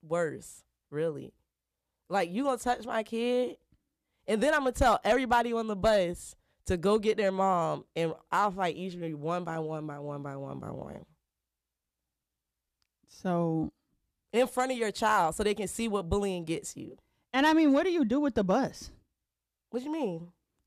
worse, really. Like, you gonna touch my kid and then I'm gonna tell everybody on the bus to go get their mom and I'll fight each one by one, by one, by one, by one. So, in front of your child, so they can see what bullying gets you. And I mean, what do you do with the bus? What do you mean?